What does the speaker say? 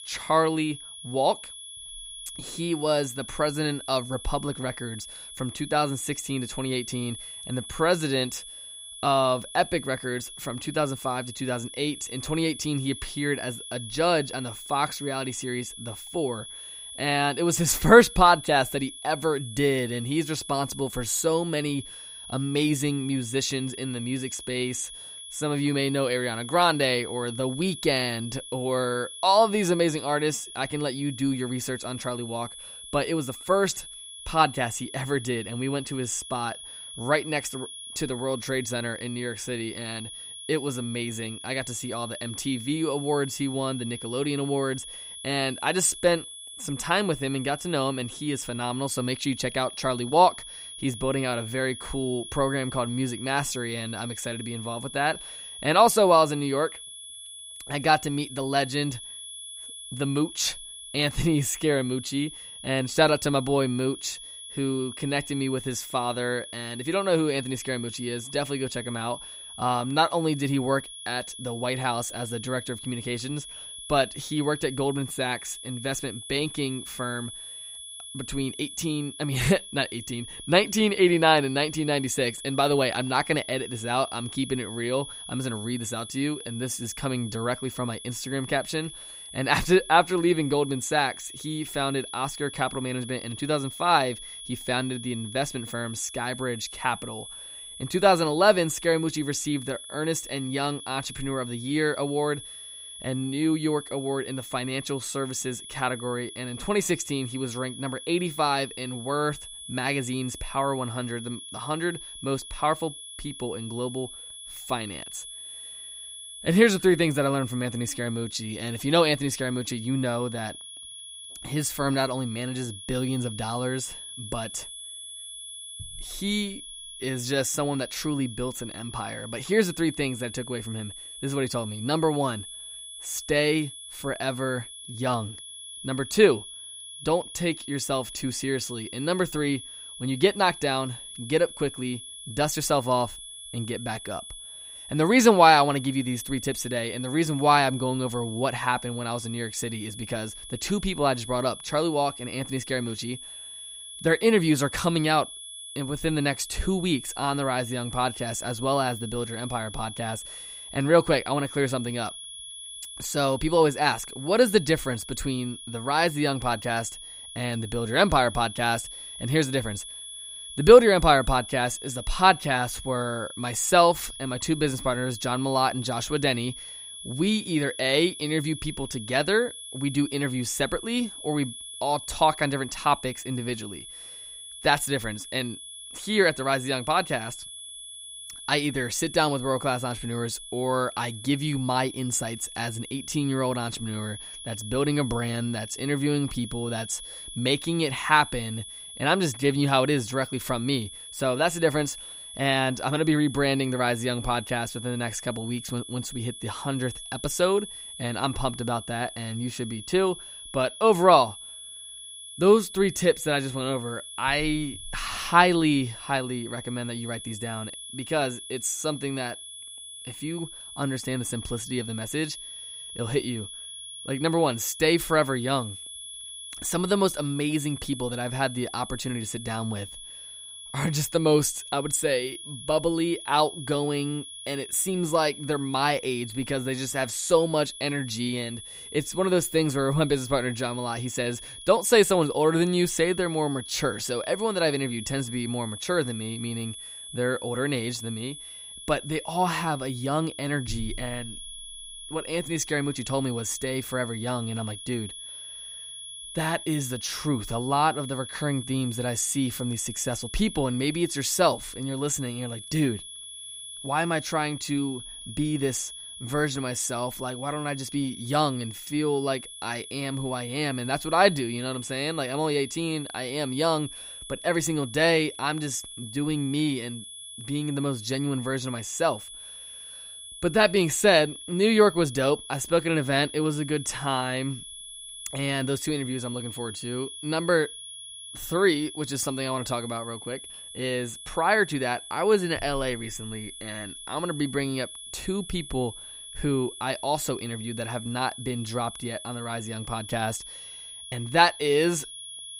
Charlie Walk. He was the president of Republic Records from 2016 to 2018, and the president of Epic Records from 2005 to 2008. In 2018, he appeared as a judge on the Fox reality series The Four. And it was his first podcast that he ever did, and he's responsible for so many amazing musicians in the music space. Some of you may know Ariana Grande or The Weeknd or all of these amazing artists. I can let you do your research on Charlie Walk, but it was the first podcast he ever did, and we went to his spot right next to the World Trade Center in New York City, and it was amazing. I got to see all the MTV awards he won, the Nickelodeon awards, and I just spent. Some time with him and got to know him, and he is phenomenal. So make sure you check out Charlie Walk. He's building out a very cool program called Music Mastery, and I'm excited to be involved with that. And also, while I was in New York, I got to meet the legend, the Mooch, Anthony Scaramucci. And shout out to my boy Mooch, who connected me with his father. And if you don't know who Anthony Scaramucci is, definitely go check him out. Um, Not only did he work at the White House as the director of communications, but he worked at Goldman Sachs investment banking firm between 18, I mean, not 18, 1989 and 1996. And by the way, I'm not going to edit this out. I'm keeping it real. I'm just going to read this out to you. And this is coming directly from my Instagram caption. And after after leaving Goldman Sachs, he founded Oscar Capital Management. And in 2005, he founded the investment firm Skybridge Capital. In 2011, Scaramucci received the Earnest and Young Entrepreneur of the Year Award. And New York Award in the financial services category. And in 2016, he was ranked number 85 in Worth Magazine's Power 100, the 100 most powerful people in global finance. And here's the three things that I learned from Anthony Scaramucci. And if you know Anthony Scaramucci, you know that his firm not only manages billions of dollars, but he is just someone that truly built an empire. But here's the three things that I took away from him. This is what he told me. Number one, stay forever young number two don't take yourself too seriously and number three when you get knocked down get up quickly dust yourself off and get back up and the reason why i want to give you these three tips today and the reason why i'm going over what happened when i was in new york city is because the two people i just brought up charlie walk and anthony scaramucci their interviews are coming out within the next two weeks on the rise of the young podcast as well as the build your empire podcast and real quick i want to clear something up so, people always ask, "What is the difference between the Rise of the Young Podcast and the Build Your Empire Podcast?" And here's the difference: the Build Your Empire Podcast is the podcast where myself and my two business partners, John Malott and Joshua Denny, we either a interview people together, we do interviews separately, or we all talk on different topics individually. That's the difference. And here at the Rise of the Young Podcast i either sit down with world-class entrepreneurs or i give you my insights as an 18-year-old entrepreneur that's building a brand that's interviewing people that's making it happen and i'm just giving you how it is directly from me so that's the difference and i'm going to be rebranding the rise of the young podcast within the next couple of weeks once we hit the 100th episode and i'm pumped about that and you should be too but overall those three tips that i just went over i highly highly recommend that you write these down because it's something that, if you understand the simplicity of the message, it'll hit you. Like, number one, stay forever young. Some of the most amazing people that I've had the opportunity to sit down with are just the most, I would say, bubbly, outgoing. And it seems like they're my age because they just have so much energy. And it's one of those things where my business partner, John Malat, he says, Don't say someone's older than you, say they're more mature. So, everyone that I've interviewed tends to be more mature than me, meaning, they're older in age than me but they all have a young energy and what anthony scaramucci told me was stay forever young and i'm like dude that is the truth a lot of the recurring themes that i see from these successful people and maybe it's yourself and you're listening and you're like dude why am i trying to be this version of myself like why don't i just be young and feel like i am who i am and that's what i do you know what i'm saying like i'm only 18 i am young but every single day, I'm just doing me and being the most genuine version of myself. But that being said, New York was dope. I spoke at an event, it was a good time. And those two interviews I'm looking forward to. Number three, which is something I want to talk about real quick, is prior to that, I was in LA recently, and I'm going to be bringing up two people who I also interviewed that have not been dropped yet on the Rise of Young podcast. And that is.